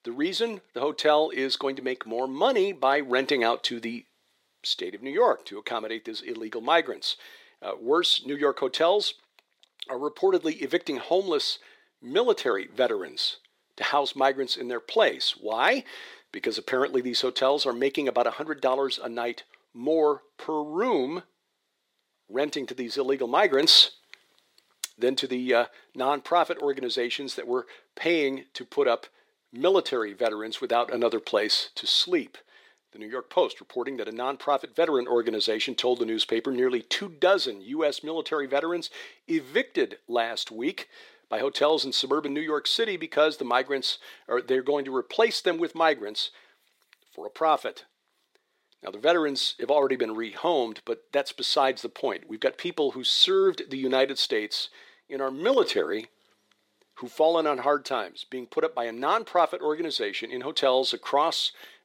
The reason the hotel is going to make more money by renting out to the state of New York to accommodate these illegal migrants. Uh, worse, New York hotels are reportedly evicting homeless military veterans to house migrants in their place. Why? Because apparently these hotels are making about $100 a night more per room renting to these illegal migrants than to the uh, nonprofit organizations that were paying to put up military veterans without another place to sleep. The New York Post reporting that a nonprofit veteran organization told the newspaper nearly two dozen U.S. military veterans evicted last week by hotels in suburban New York City because the migrants are they're going to replace them with migrants for a profit. Now the veterans have already been rehomed, but that's besides the point. We've got people who served the United States in our military who fallen on hard times, being put up by a nonprofit organization in hotels across